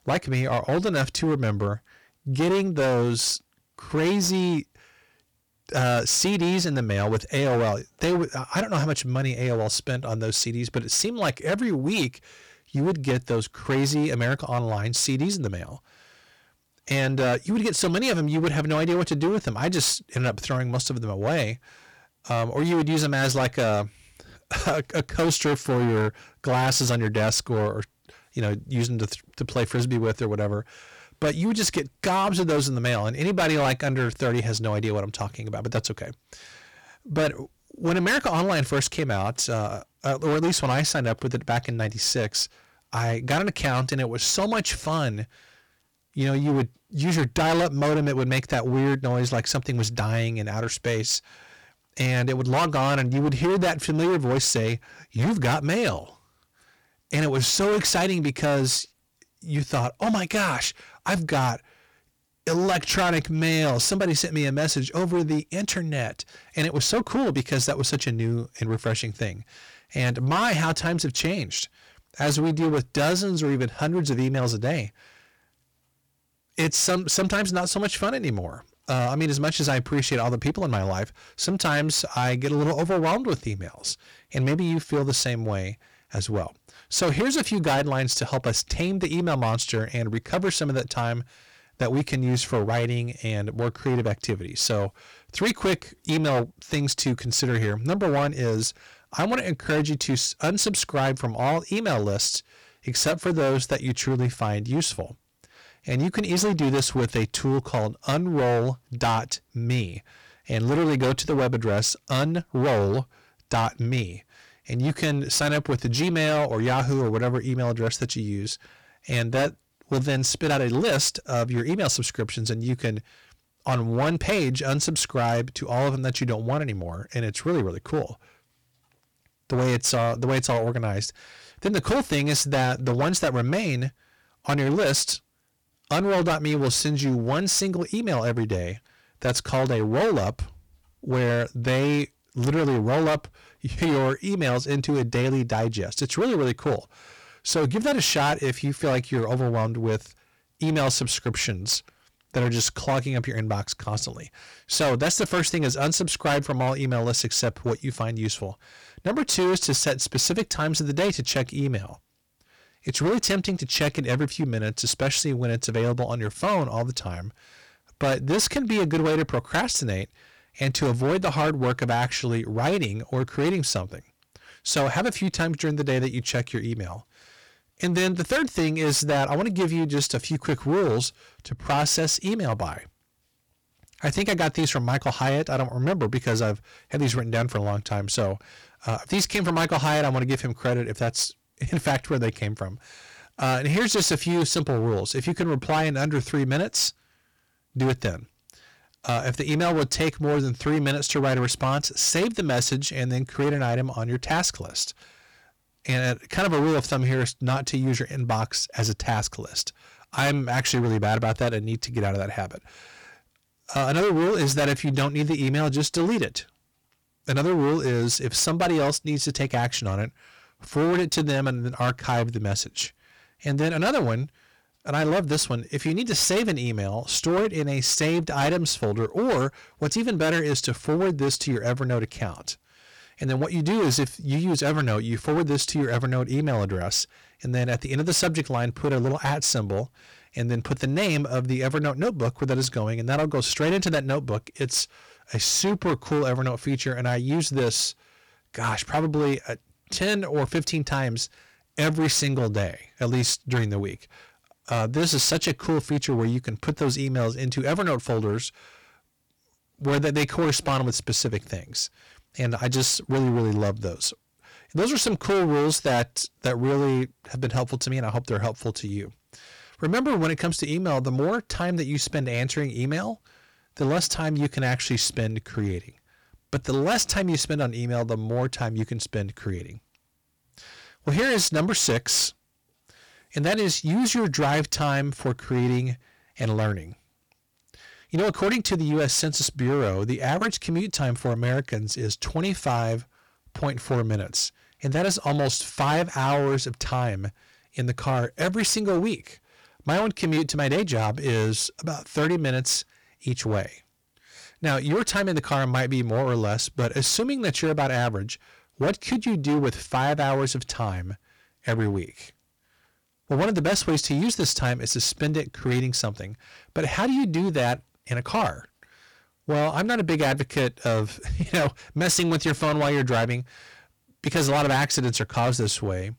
like me are old enough to remember getting those crazy uh, CDs in the mail with AOL. They would—I don't know how much money AOL spent on those CDs, but it seemed like every week you would get those crazy America Online CDs in the mail, and uh, you would get so many of them you would have no idea what to do with them. I just ended up throwing most of them away, um, or you would use them as like a, a a coaster for your glasses on your desk, or, or you know, use them to, th- to play frisbee with or whatever. But you would just get gobs of those in the mail. And anybody like under 30 has no idea what I'm talking about, but that's okay. But when America Online first came out, uh, or at least when I signed up with it back in 96, I got an account and it was so much fun. You know, you would use your dial up modem, it would make that weird noise like something was dying in outer space. And it would log on and you would hear that familiar voice say, You've got mail. And it was so exciting because you thought, Oh my gosh i've got electronic mail somebody sent me a message over the internet and it was so cool because that was such a new and refreshing thing and my how times have changed as we deal with dozens or even hundreds of emails a day it's some sometimes not so much fun anymore uh, i mean as much as i appreciate all the people in my life sometimes i get a little overwhelmed with emails and maybe you feel the same way as well so, here's a few guidelines to help us tame the email monster and recover some of that time that we can use for writing and more creative activities. So, three quick email things to consider here. Number one is I want to encourage you to unsubscribe from all email lists except for those that you truly find useful. And you can easily do this with a tool called unroll.me. And literally go to the web address unroll.me. And you can sign up with the Gmail or Yahoo or whatever email address that you use. And that will then spit out a list of your email subscriptions. And you can, on one page, unsubscribe to all of them that you don't want anymore. And it's really, really cool the way it's all, the way it's all organized. Then the cool thing is that the ones that remain on your list, unroll.me will send you one single email every day that's called a roll up, where they literally roll up your emails into a daily digest. It's really really cool. So give that a shot if you feel like you're overwhelmed with email subscriptions that are just clogging up your inbox constantly. So that's the first thing is unsubscribe from all email lists except what you find useful. Number 2 is to set specific times of the day to check email. It's really tempting to check it every few minutes especially when it's available on your phone all the time, but this can be a good way to procrastinate and to avoid the hard work of actually writing or creating something. So, have a few times during the day that you check your email. And then the third thing is that I wanna give you just a few quick rules to process email by. I think I got these from Michael Hyatt. I don't remember because I've had these written down for a long time. So, uh, if these came from Michael Hyatt, I wanna give him credit if that's in fact where they came from. Uh, and here's just a few simple rules if you can reply in under three minutes, do it then. Uh, if the email would take more than three minutes to write a response, save the message and then create an item on your task list. And kind of a rule of thumb here is not to use your inbox as a task list. I'm actually really bad about that and need to get out of that habit. Uh, another rule is that if you don't need the email, just delete it. Another rule is if somebody else needs to take action on it, forward it to them and then archive the message. And then another one, and I love this one. If you need to save an email, store it in a saved items folder. Or what's even better is to forward this to your Evernote account. And then, what you do is if you use Evernote, you forward this to your Evernote email address. And then at the end of the subject line, put a little at symbol and then put the name of the Evernote notebook where that is going. And that'll go straight into that notebook. It's a super cool Evernote feature. And I use this, gosh, probably 10 or 15 times every single day, at least during the week. Uh, this is such a cool feature where you can put those emails into evernote folders where they, they correspond with specific things and i just really really love those and those are some cool rules that that really have been helpful to me and i hope they're helpful to you remember when it comes to email the more time that you spend answering email the less time you can actually spend creating but the less time you spend on email the more time you can spend creating well here is number six and that is, use your drive time for creating and learning. You know, according to the US Census Bureau, the average commute time for Americans is 25.4 minutes. And that is almost five hours of time in the car every single week. My own commute to my day job is about 30 minutes each way. Now, your time in the car might be more or less, but assuming that you're about average, what could you do with five hours of time every week? well one of the best ways to use this time is to spend it creating something but how do you do that in a car well i'm not a big advocate of you know messing with your phone while you're driving because a lot of accidents are caused this way